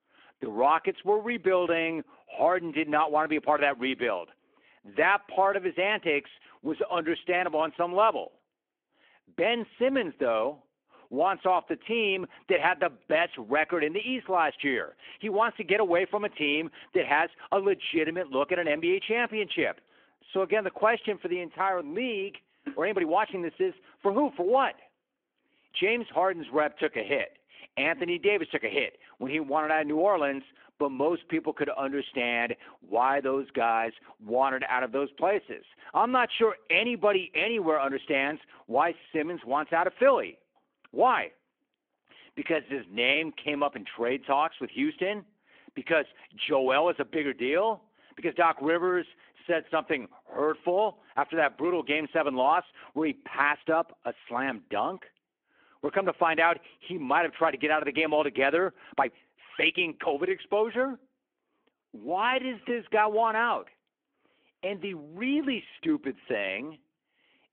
The Rockets were rebuilding, Harden did not want to be a part of that rebuild. That part of his antics was understandable on some level. Ben Simmons, though, wants off the team that had the best record in the East last year. He wants to get away from a team that has a legitimate look at an NBA championship. So, again, the question for the entire league or anybody watching this is for who, for what? James Harden's rep took a hit. Anthony Davis took a hit when he wanted out of New Orleans, but most people could understand why those guys wanted out of those places. I'm not sure anybody anywhere understands why Simmons wants out of Philly. Why? Because his name came up in trade talks with Houston? Because Joel is a bigger deal? Because Doc Rivers said something hurtful after that brutal Game 7 loss where he passed up a slam dunk? We're come to find out he might have tried to get out of the game altogether by faking COVID exposure. Why does this guy want out? And the really stupid thing